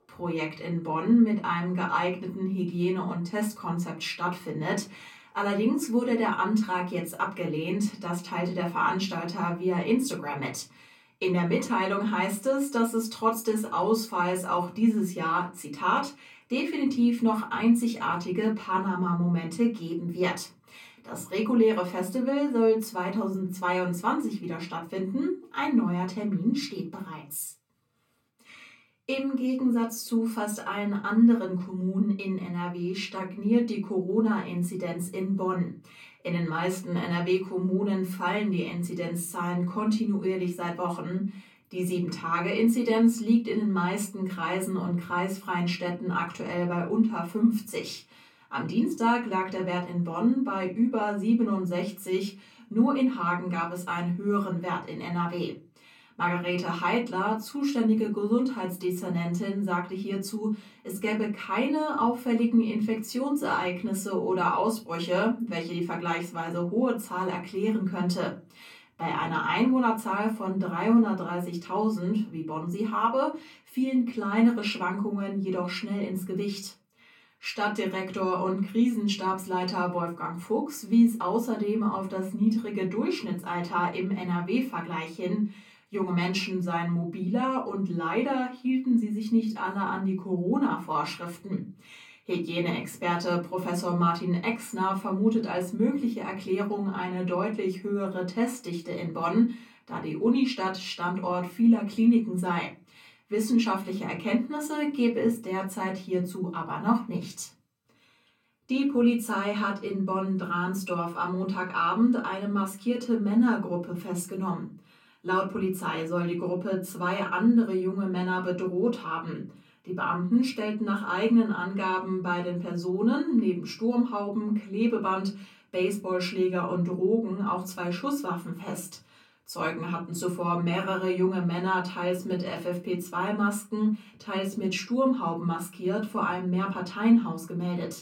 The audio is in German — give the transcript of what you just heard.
in Bonn mit einem geeigneten Hygiene- und Testkonzept stattfindet. Allerdings wurde der Antrag jetzt abgelehnt. Das teilte der Veranstalter via Instagram mit. In der Mitteilung heißt es, dass es trotz des Ausfalls auch dieses Jahr, Zitat, definitiv noch einzigartige Panama-Momente geben wird. Das reguläre Festival soll 2022 wieder stattfinden. Ein neuer Termin steht bereits. Im Gegensatz zu fast allen anderen Kommunen in NRW stagniert die Corona-Inzidenz in Bonn. In den meisten NRW-Kommunen fallen die Inzidenzzahlen kontinuierlich seit Wochen. Die Sieben-Tage-Inzidenz liegt in den meisten Kreisen und kreisfreien Städten aktuell bei unter 50. Am Dienstag lag der Wert in Bonn bei über 67. Nur in Hagen gab es einen höheren Wert in NRW. Margarete Heidler, zuständige Gesundheitsdezernentin, sagte hierzu, es gäbe keine auffälligen Infektionsereignisse oder Ausbrüche, welche die vergleichsweise hohe Zahl erklären könnte. Bei einer Einwohnerzahl von 330.000, wie Bonn sie habe, fielen kleinere Schwankungen jedoch schnell ins Gewicht. Stadtdirektor und Krisenstabsleiter Wolfgang Fuchs wies außerdem auf das niedrige Durchschnittsalter im NRW-Vergleich hin. Junge Menschen seien mobiler und leider hielten sie sich nicht alle an die Corona-Vorschriften. Hygieneexperte Professor Martin Exner vermutet als mögliche Erklärung eine deutlich höhere Testdichte in Bonn, da die Unistadt Standort vieler Kliniken sei. Wissenschaftliche Erkenntnisse gäbe es derzeit hierzu aber noch nicht. Die Polizei hat in Bonn-Dransdorf am Montagabend eine maskierte Männergruppe festgenommen. Laut Polizei soll die Gruppe zwei andere junge Männer bedroht haben. Die Beamten stellten nach eigenen Angaben bei den Personen neben Sturmhauben, Klebeband, Baseballschläger und Drogen auch zwei Schusswaffen fest. Zeugen hatten zuvor mehrere junge Männer, teils mit FFP2-Masken, teils mit Sturmhauben maskiert, vor einem Mehrparteienhaus gemeldet.